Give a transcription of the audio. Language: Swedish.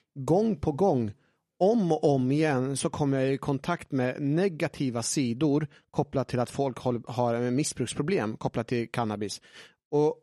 gång på gång, om och om igen så kommer jag i kontakt med negativa sidor kopplat till att folk har missbruksproblem kopplat till cannabis. Och